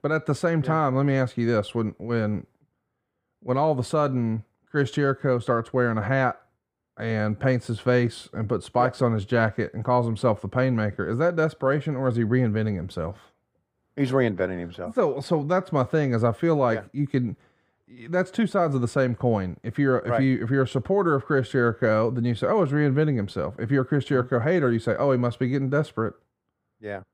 but at the same time, yeah. let me ask you this: when, when, when all of a sudden Chris Jericho starts wearing a hat and paints his face and puts spikes on his jacket and calls himself the Painmaker, is that desperation or is he reinventing himself? He's reinventing himself. So, so that's my thing: is I feel like yeah. you can. That's two sides of the same coin. If you're a, if right. you if you're a supporter of Chris Jericho, then you say, "Oh, he's reinventing himself." If you're a Chris Jericho hater, you say, "Oh, he must be getting desperate." Yeah,